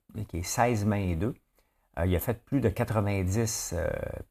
a, qui est 16 mains et deux. Uh, il a fait plus de 90 uh,